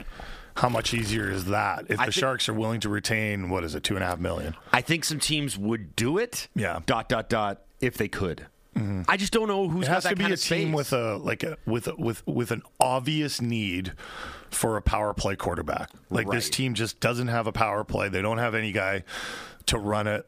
How much easier is that? If I the Sharks think, are willing to retain, what is it, two and a half million? I think some teams would do it. Yeah, dot dot dot. If they could, mm-hmm. I just don't know who's it has got that to be kind a team space. with a like a with with with an obvious need for a power play quarterback. Like right. this team just doesn't have a power play. They don't have any guy to run it.